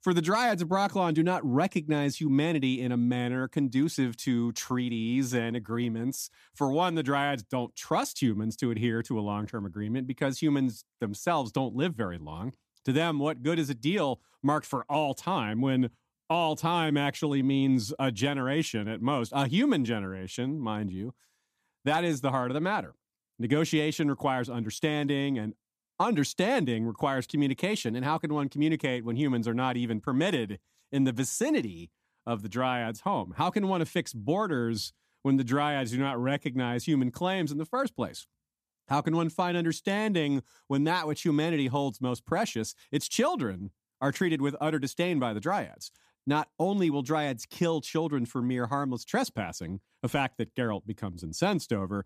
For the Dryads of Brocklawn do not recognize humanity in a manner conducive to treaties and agreements. For one, the Dryads don't trust humans to adhere to a long-term agreement because humans themselves don't live very long. To them, what good is a deal marked for all time when all time actually means a generation at most? A human generation, mind you. That is the heart of the matter. Negotiation requires understanding and Understanding requires communication. And how can one communicate when humans are not even permitted in the vicinity of the dryads' home? How can one affix borders when the dryads do not recognize human claims in the first place? How can one find understanding when that which humanity holds most precious, its children, are treated with utter disdain by the dryads? Not only will dryads kill children for mere harmless trespassing, a fact that Geralt becomes incensed over,